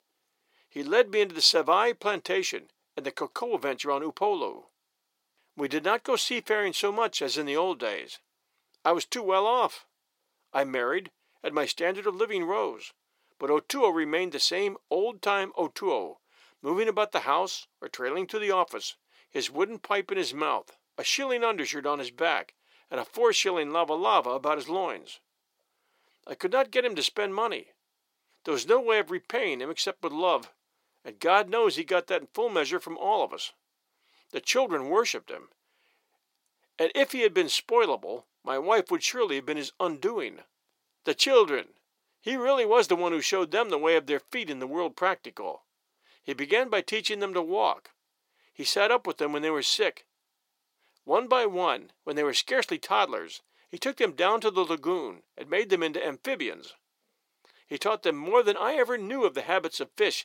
He led me into the SEVAI plantation and the cocoa venture on Upolu. We did not go seafaring so much as in the old days. I was too well off. I married, and my standard of living rose. But Otuo remained the same old-time Otuo, moving about the house or trailing to the office, his wooden pipe in his mouth, a shilling undershirt on his back, and a four-shilling lava lava about his loins. I could not get him to spend money. There was no way of repaying him except with love, and God knows he got that in full measure from all of us. The children worshiped him, and if he had been spoilable, my wife would surely have been his undoing. The children! He really was the one who showed them the way of their feet in the world practical. He began by teaching them to walk. He sat up with them when they were sick. One by one, when they were scarcely toddlers, he took them down to the lagoon and made them into amphibians. He taught them more than I ever knew of the habits of fish